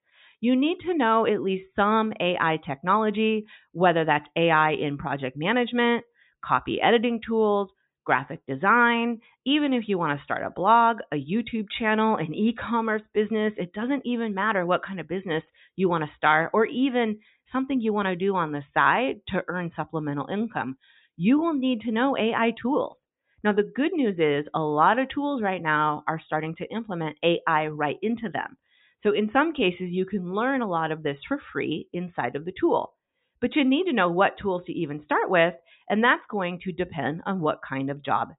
you need to know at least some ai technology whether that's ai in project management copy editing tools Graphic design, even if you want to start a blog, a YouTube channel, an e commerce business, it doesn't even matter what kind of business you want to start or even something you want to do on the side to earn supplemental income. You will need to know AI tools. Now, the good news is a lot of tools right now are starting to implement AI right into them. So, in some cases, you can learn a lot of this for free inside of the tool. But you need to know what tools to even start with, and that's going to depend on what kind of job